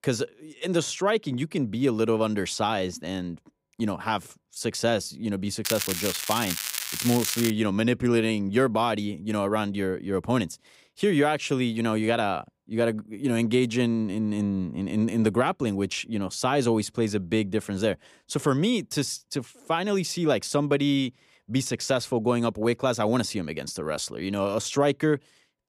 in the striking you can be a little undersized and you know, have success. You know, be successful just fine. It's mostly you know manipulating your body. You know, around your your opponents. Here, you're actually you know you gotta you gotta you know engage in in in in in the grappling, which you know size always plays a big difference there. So for me to to finally see like somebody be successful going up weight class, I want to see him against a wrestler. You know, a striker it